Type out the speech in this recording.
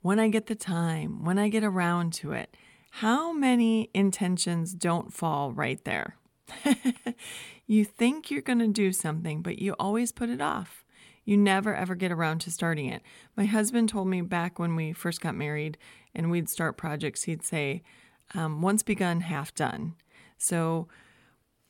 when I get the time when I get around to it. How many intentions don't fall right there? you think you're gonna do something, but you always put it off. You never ever get around to starting it. My husband told me back when we first got married, and we'd start projects, he'd say, um, "Once begun, half done." So,